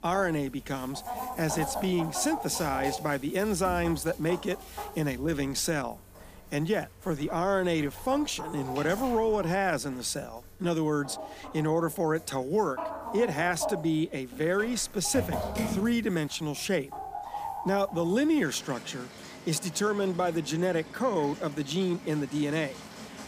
RNA becomes as it's being synthesized by the enzymes that make it in a living cell. And yet, for the RNA to function in whatever role it has in the cell, in other words, in order for it to work, it has to be a very specific three dimensional shape. Now, the linear structure is determined by the genetic code of the gene in the DNA,